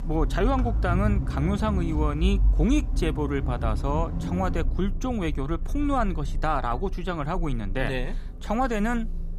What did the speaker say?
뭐, 자유한국당은 강요상 의원이 공익 제보를 받아서 청와대 굴종 외교를 폭로한 것이다라고 주장을 하고 있는데, 네. 청와대는